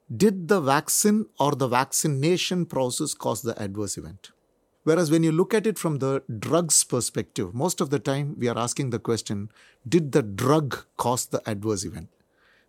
did the vaccine or the vaccination process cause the adverse event? whereas when you look at it from the drugs perspective most of the time we are asking the question did the drug cause the adverse event